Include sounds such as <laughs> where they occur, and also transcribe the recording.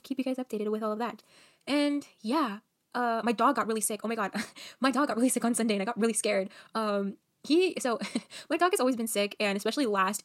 keep you guys updated with all of that. And yeah. Uh my dog got really sick. Oh my god. <laughs> my dog got really sick on Sunday and I got really scared. Um he so <laughs> my dog has always been sick, and especially last